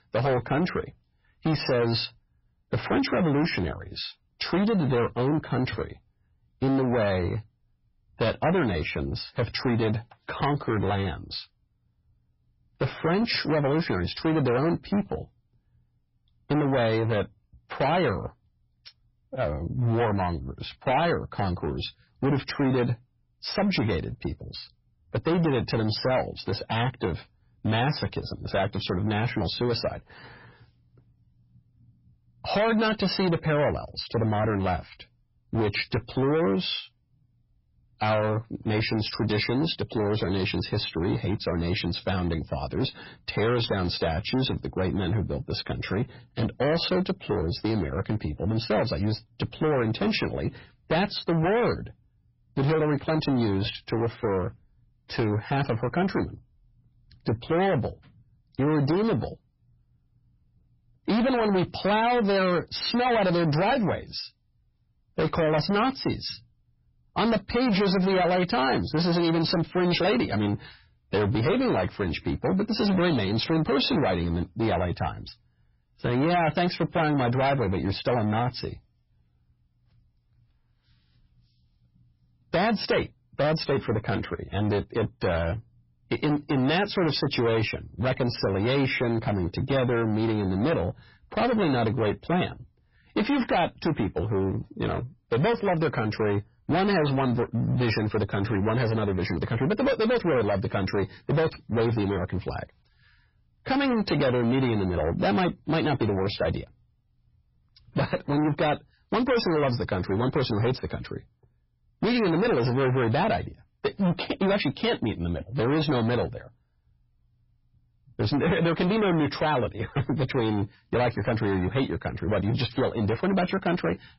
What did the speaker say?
the whole country he says the French revolutionaries treated their own country in the way that other nations have treated conquered lands. The French revolutionaries treated their own people in the way that prior uh, warmongers, prior conquerors would have treated subjugated peoples. But they did it to themselves, this act of masochism, this act of sort of national suicide. Hard not to see the parallels to the modern left, which deplores our nation's traditions, deplores our nation's history, hates our nation's founding fathers, tears down statues of the great men who built this country, and also deplores the American people themselves. I use deplore intentionally. That's the word that Hillary Clinton used to refer to half of her countrymen. Deplorable, irredeemable. Even when we plow their snow out of their driveways, they call us Nazis on the pages of the LA Times. This isn't even some fringe lady. I mean, they're behaving like fringe people, but this is a very mainstream person writing in the, the LA Times saying, Yeah, thanks for plowing my driveway, but you're still a Nazi. Bad state, bad state for the country. And it, it, uh, in, in that sort of situation, reconciliation, coming together, meeting in the middle, probably not a great plan. If you've got two people who, you know, they both love their country, one has one ver- vision for the country, one has another vision of the country, but they, bo- they both really love the country. They both wave the American flag. Coming together, meeting in the middle, that might, might not be the worst idea. But when you've got one person who loves the country, one person who hates the country, meeting in the middle is a very, very bad idea. That you, can't, you actually can't meet in the middle. There is no middle there. There's, there can be no neutrality between you like your country or you hate your country. what do you just feel indifferent about your country?